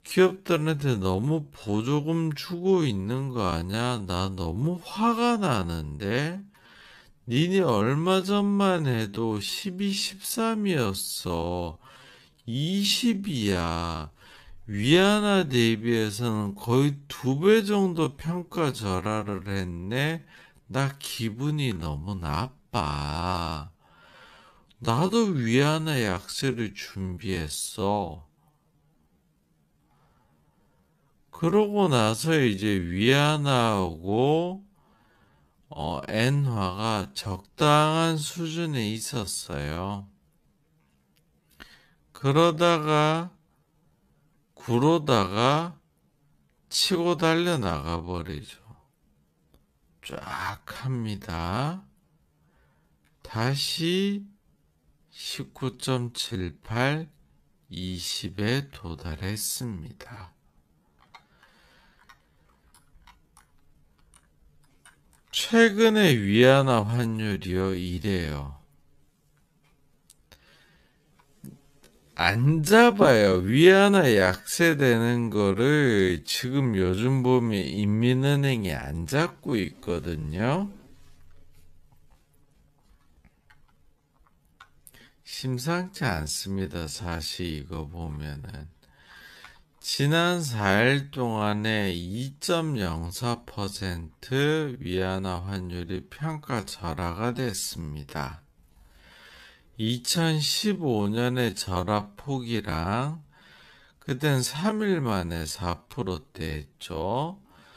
기업들한테 너무 보조금 주고 있는 거아니야나 너무 화가 나는데? 니네 얼마 전만 해도 12, 13이었어. 20이야. 위아나 대비해서는 거의 두배 정도 평가 절하를 했네? 나 기분이 너무 나빠. 나도 위아나 약세를 준비했어. 그러고 나서 이제 위아나하고 엔화가 어, 적당한 수준에 있었어요. 그러다가 그러다가 치고 달려 나가버리죠. 쫙 합니다. 다시 19.78% 20에 도달했습니다 최근에 위아나 환율이요 이래요 안잡아요 위아나 약세되는거를 지금 요즘 보면 인민은행이 안잡고 있거든요 심상치 않습니다 사실 이거 보면은 지난 4일동안에 2.04% 위아나 환율이 평가절하가 됐습니다 2015년의 절하폭이랑 그땐 3일만에 4%대 했죠